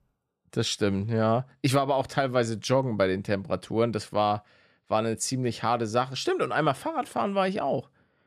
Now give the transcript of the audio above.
Das stimmt, ja. Ich war aber auch teilweise joggen bei den Temperaturen. Das war, war eine ziemlich harte Sache. Stimmt, und einmal Fahrradfahren war ich auch.